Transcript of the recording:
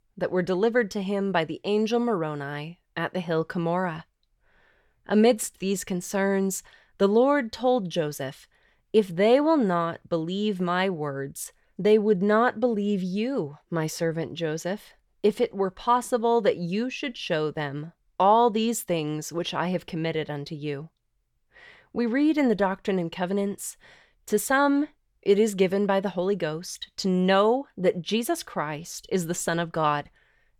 that were delivered to him by the angel Moroni at the Hill Cumorah. Amidst these concerns, the Lord told Joseph, "If they will not believe my words, they would not believe you, my servant Joseph, if it were possible that you should show them all these things which I have committed unto you. We read in the Doctrine and Covenants To some it is given by the Holy Ghost to know that Jesus Christ is the Son of God,